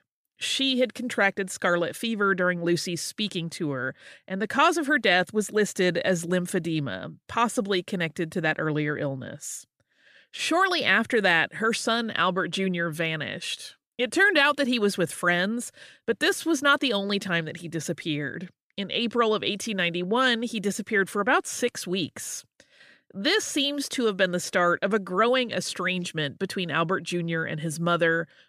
She had contracted scarlet fever during Lucy's speaking tour, and the cause of her death was listed as lymphedema, possibly connected to that earlier illness. Shortly after that, her son Albert Jr. vanished. It turned out that he was with friends, but this was not the only time that he disappeared. In April of 1891, he disappeared for about six weeks. This seems to have been the start of a growing estrangement between Albert Jr. and his mother,